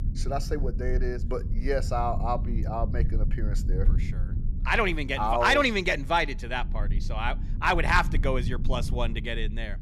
should I say what day it is? But yes, I'll be—I'll be, I'll make an appearance there for sure. I don't even get—I inv- don't even get invited to that party, so I—I I would have to go as your plus one to get in there.